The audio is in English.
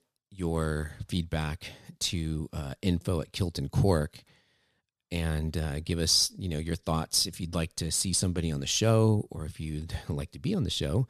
your feedback to uh, info at Kilton Cork and uh, give us, you know, your thoughts. If you'd like to see somebody on the show or if you'd like to be on the show,